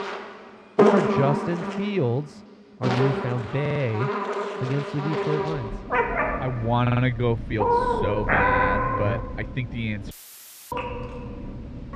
or Justin Fields, our newfound Bay, against the Detroit Lions. I want to go Fields so bad, I but know. I think the answer